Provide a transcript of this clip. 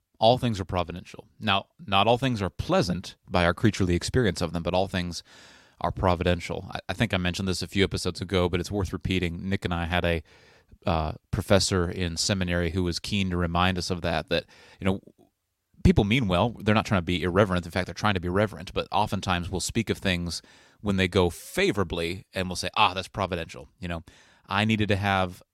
all things are providential now not all things are pleasant by our creaturely experience of them but all things, are providential. I think I mentioned this a few episodes ago, but it's worth repeating. Nick and I had a uh, professor in seminary who was keen to remind us of that. That, you know, people mean well. They're not trying to be irreverent. In fact, they're trying to be reverent, but oftentimes we'll speak of things when they go favorably and we'll say, ah, that's providential. You know, I needed to have